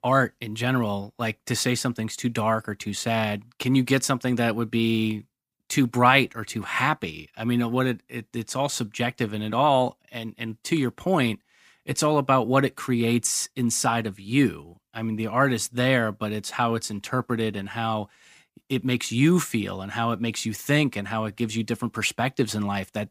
art in general, like to say something's too dark or too sad, can you get something that would be too bright or too happy I mean what it, it, it's all subjective and it all and and to your point it's all about what it creates inside of you I mean the art is there but it's how it's interpreted and how it makes you feel and how it makes you think and how it gives you different perspectives in life that